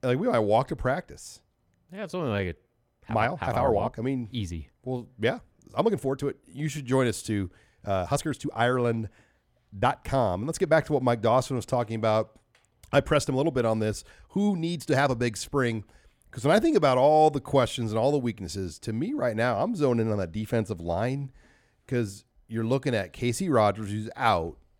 Like we might walk to practice. Yeah, it's only like a half, mile, half, half hour, hour walk. walk. I mean, easy. Well, yeah, I'm looking forward to it. You should join us to uh, Huskers Dot com, and let's get back to what Mike Dawson was talking about. I pressed him a little bit on this. Who needs to have a big spring? 'Cause when I think about all the questions and all the weaknesses, to me right now, I'm zoning on that defensive line because you're looking at Casey Rogers, who's out,